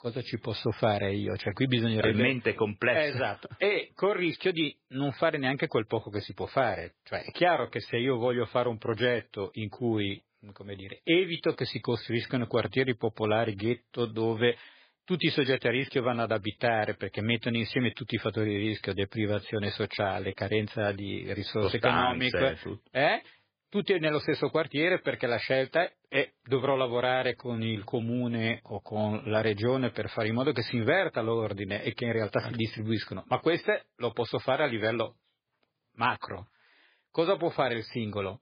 Cosa ci posso fare io? Cioè qui bisognerebbe… Mente complessa. Eh, esatto. e col rischio di non fare neanche quel poco che si può fare. Cioè è chiaro che se io voglio fare un progetto in cui, come dire, evito che si costruiscano quartieri popolari ghetto dove tutti i soggetti a rischio vanno ad abitare perché mettono insieme tutti i fattori di rischio, deprivazione sociale, carenza di risorse Sostanze, economiche. tutto. Eh? Tutti nello stesso quartiere perché la scelta è… E dovrò lavorare con il comune o con la regione per fare in modo che si inverta l'ordine e che in realtà sì. si distribuiscono, ma questo lo posso fare a livello macro. Cosa può fare il singolo?